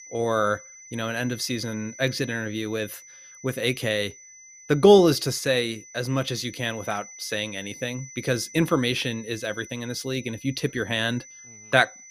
or you know an end of season exit interview with with ak the goal is to say as much as you can without saying anything because information is everything in this league and if you tip your hand mm-hmm. that